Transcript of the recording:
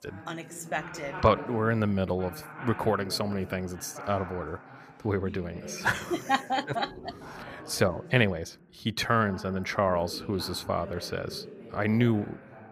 Unexpected. But we're in the middle of recording so many things; it's out of order the way we're doing this. so, anyways, he turns and then Charles, who is his father, says, "I knew."